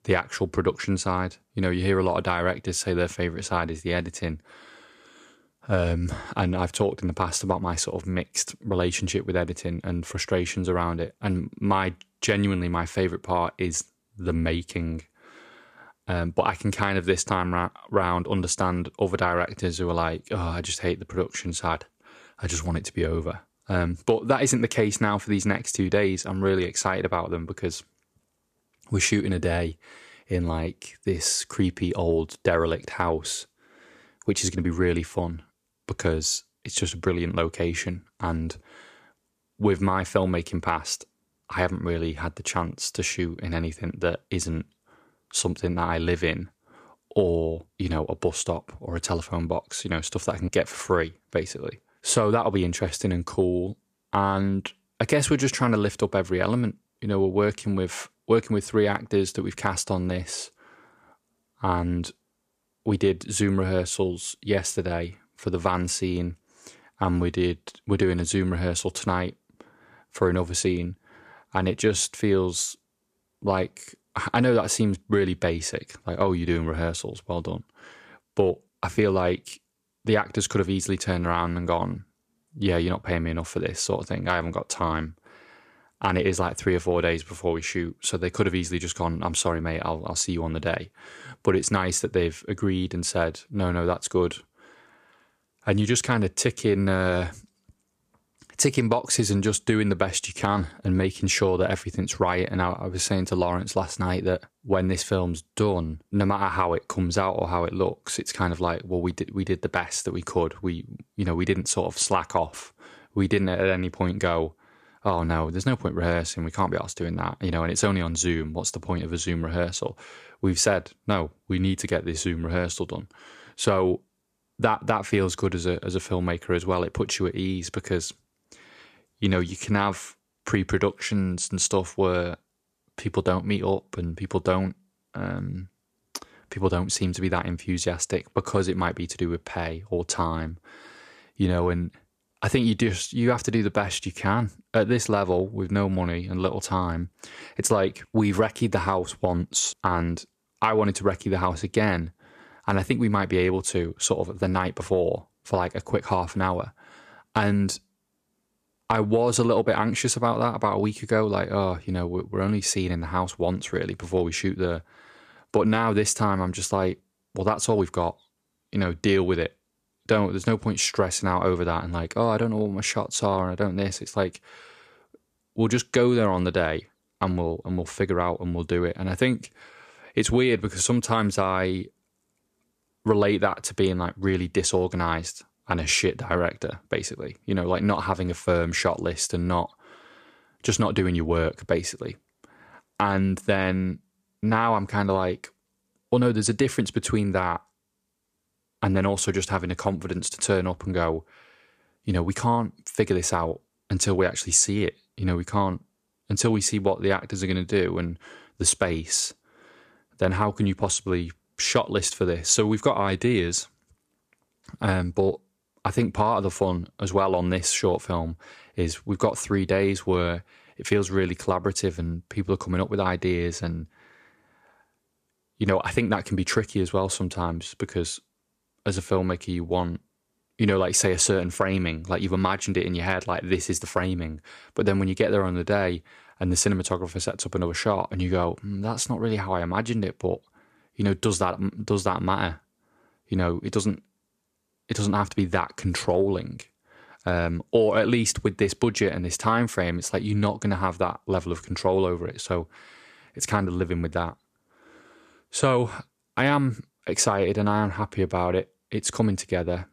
the actual production side. You know, you hear a lot of directors say their favourite side is the editing. Um and I've talked in the past about my sort of mixed relationship with editing and frustrations around it. And my genuinely my favourite part is the making. Um but I can kind of this time ra- round understand other directors who are like, oh I just hate the production side. I just want it to be over. Um, but that isn't the case now for these next two days. I'm really excited about them because we're shooting a day in like this creepy old derelict house, which is going to be really fun because it's just a brilliant location. And with my filmmaking past, I haven't really had the chance to shoot in anything that isn't something that I live in, or, you know, a bus stop or a telephone box, you know, stuff that I can get for free, basically so that'll be interesting and cool and i guess we're just trying to lift up every element you know we're working with working with three actors that we've cast on this and we did zoom rehearsals yesterday for the van scene and we did we're doing a zoom rehearsal tonight for another scene and it just feels like i know that seems really basic like oh you're doing rehearsals well done but i feel like the actors could have easily turned around and gone, Yeah, you're not paying me enough for this sort of thing. I haven't got time. And it is like three or four days before we shoot. So they could have easily just gone, I'm sorry, mate, I'll, I'll see you on the day. But it's nice that they've agreed and said, No, no, that's good. And you just kind of tick in. Uh Ticking boxes and just doing the best you can and making sure that everything's right. And I, I was saying to Lawrence last night that when this film's done, no matter how it comes out or how it looks, it's kind of like, Well, we did we did the best that we could. We you know, we didn't sort of slack off. We didn't at any point go, Oh no, there's no point rehearsing, we can't be asked doing that, you know, and it's only on Zoom. What's the point of a Zoom rehearsal? We've said, No, we need to get this Zoom rehearsal done. So that that feels good as a as a filmmaker as well. It puts you at ease because you know, you can have pre-productions and stuff where people don't meet up and people don't um, people don't seem to be that enthusiastic because it might be to do with pay or time. You know, and I think you just you have to do the best you can at this level with no money and little time. It's like we've wrecked the house once, and I wanted to wreck the house again, and I think we might be able to sort of the night before for like a quick half an hour, and. I was a little bit anxious about that about a week ago. Like, oh, you know, we're only seen in the house once, really, before we shoot there. But now this time, I'm just like, well, that's all we've got. You know, deal with it. Don't. There's no point stressing out over that and like, oh, I don't know what my shots are and I don't this. It's like we'll just go there on the day and we'll and we'll figure out and we'll do it. And I think it's weird because sometimes I relate that to being like really disorganized. And a shit director, basically, you know, like not having a firm shot list and not just not doing your work, basically. And then now I'm kind of like, oh well, no, there's a difference between that and then also just having the confidence to turn up and go, you know, we can't figure this out until we actually see it. You know, we can't until we see what the actors are going to do and the space. Then how can you possibly shot list for this? So we've got ideas, um, but. I think part of the fun as well on this short film is we've got 3 days where it feels really collaborative and people are coming up with ideas and you know I think that can be tricky as well sometimes because as a filmmaker you want you know like say a certain framing like you've imagined it in your head like this is the framing but then when you get there on the day and the cinematographer sets up another shot and you go mm, that's not really how I imagined it but you know does that does that matter you know it doesn't it doesn't have to be that controlling. Um, or at least with this budget and this time frame, it's like you're not gonna have that level of control over it. So it's kind of living with that. So I am excited and I am happy about it. It's coming together